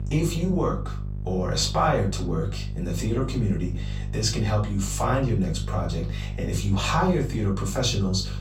If you work or aspire to work in the theater community. This can help you find your next project. And if you hire theater professionals,